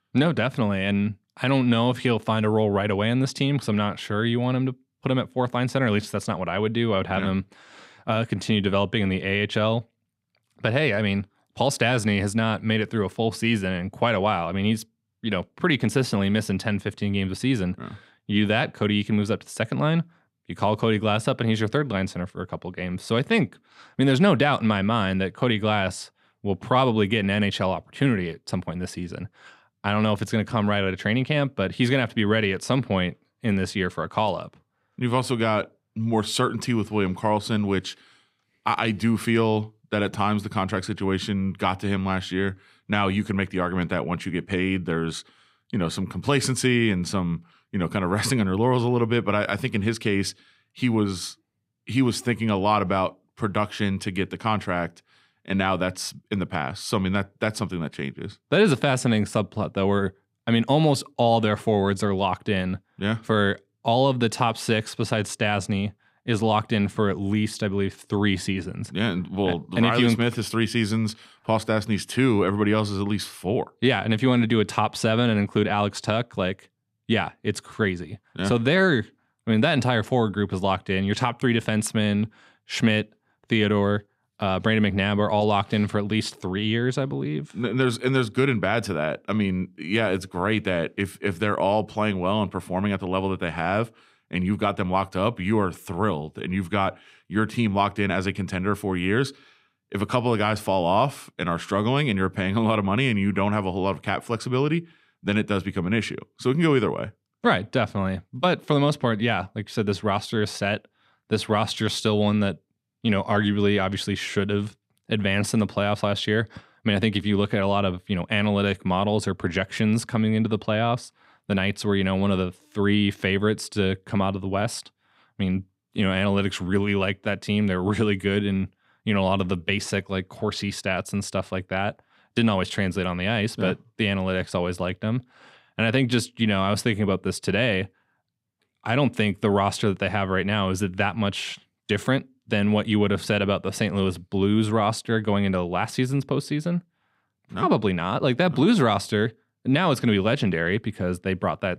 No, definitely. And I don't know if he'll find a role right away on this team because I'm not sure you want him to put him at fourth line center, at least that's not what I would do. I would have yeah. him uh, continue developing in the AHL. But hey, I mean, Paul Stasny has not made it through a full season in quite a while. I mean, he's, you know, pretty consistently missing 10-15 games a season. Yeah. You do that Cody Eakin moves up to the second line, you call Cody Glass up and he's your third line center for a couple of games. So I think I mean, there's no doubt in my mind that Cody Glass will probably get an NHL opportunity at some point this season i don't know if it's going to come right out of training camp but he's going to have to be ready at some point in this year for a call up you've also got more certainty with william carlson which i do feel that at times the contract situation got to him last year now you can make the argument that once you get paid there's you know some complacency and some you know kind of resting on your laurels a little bit but I, I think in his case he was he was thinking a lot about production to get the contract and now that's in the past. So, I mean, that that's something that changes. That is a fascinating subplot, though, where, I mean, almost all their forwards are locked in. Yeah. For all of the top six, besides Stasny, is locked in for at least, I believe, three seasons. Yeah. And well, and, Riley and, Smith and, is three seasons. Paul Stasny's two. Everybody else is at least four. Yeah. And if you want to do a top seven and include Alex Tuck, like, yeah, it's crazy. Yeah. So, they're, I mean, that entire forward group is locked in. Your top three defensemen, Schmidt, Theodore, uh Brandon McNabb are all locked in for at least three years, I believe. And there's and there's good and bad to that. I mean, yeah, it's great that if if they're all playing well and performing at the level that they have and you've got them locked up, you are thrilled and you've got your team locked in as a contender for years. If a couple of guys fall off and are struggling and you're paying a lot of money and you don't have a whole lot of cap flexibility, then it does become an issue. So it can go either way. Right, definitely. But for the most part, yeah, like you said, this roster is set. This roster is still one that you know, arguably obviously should have advanced in the playoffs last year. I mean, I think if you look at a lot of, you know, analytic models or projections coming into the playoffs, the Knights were, you know, one of the three favorites to come out of the West. I mean, you know, analytics really liked that team. They're really good in, you know, a lot of the basic like coursey stats and stuff like that. Didn't always translate on the ice, but yeah. the analytics always liked them. And I think just, you know, I was thinking about this today. I don't think the roster that they have right now is it that much different. Than what you would have said about the St. Louis Blues roster going into last season's postseason? Nope. Probably not. Like that nope. Blues roster, now it's gonna be legendary because they brought that